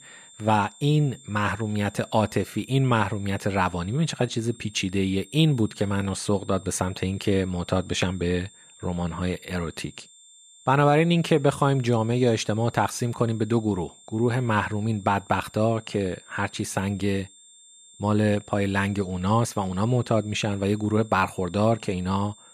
و این محرومیت عاطفی این محرومیت روانی این چقدر چیز پیچیده ایه. این بود که منو سوق داد به سمت اینکه معتاد بشم به رمانهای اروتیک بنابراین اینکه بخوایم جامعه یا اجتماع تقسیم کنیم به دو گروه گروه محرومین بدبختا که چی سنگ مال پای لنگ اوناست و اونا معتاد میشن و یه گروه برخوردار که اینا